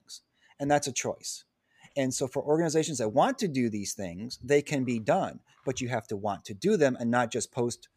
and that's a choice. And so, for organizations that want to do these things, they can be done, but you have to want to do them, and not just post